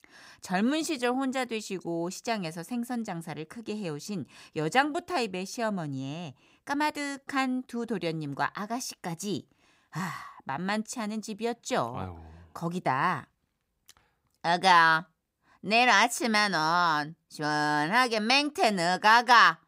젊은 시절 혼자 되시고, 시장에서 생선장사를 크게 해오신 여장부 타입의 시어머니에 까마득한 두 도련님과 아가씨까지. 하. 만만치 않은 집이었죠. 아이고. 거기다 어가 내일 아침에 넌 시원하게 맹탕 어가가